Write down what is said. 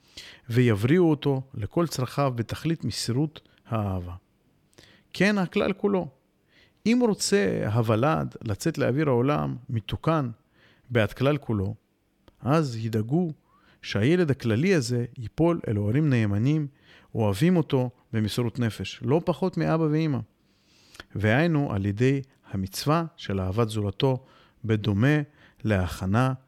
ויבריאו אותו לכל צרכיו בתכלית מסירות האהבה. כן, הכלל כולו. אם רוצה הוולד לצאת לאוויר העולם מתוקן, בעד כלל כולו, אז ידאגו שהילד הכללי הזה ייפול אל ההורים נאמנים, אוהבים אותו במסורת נפש, לא פחות מאבא ואימא. והיינו על ידי המצווה של אהבת זורתו, בדומה להכנה